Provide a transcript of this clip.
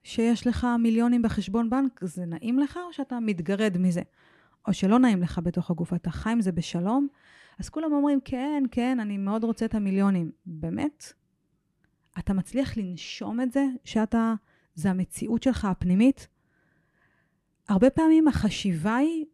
שיש לך מיליונים בחשבון בנק? זה נעים לך או שאתה מתגרד מזה? או שלא נעים לך בתוך הגוף, אתה חי עם זה בשלום? אז כולם אומרים, כן, כן, אני מאוד רוצה את המיליונים. באמת? אתה מצליח לנשום את זה שאתה... זה המציאות שלך הפנימית? הרבה פעמים החשיבה היא,